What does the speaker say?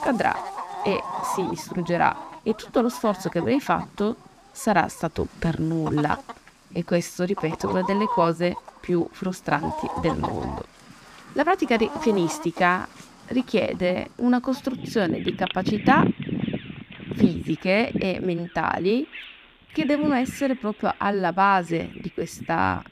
cadrà e si distruggerà e tutto lo sforzo che avrei fatto sarà stato per nulla. E questo, ripeto, è una delle cose più frustranti del mondo. La pratica r- pianistica richiede una costruzione di capacità fisiche e mentali. Che devono essere proprio alla base di questa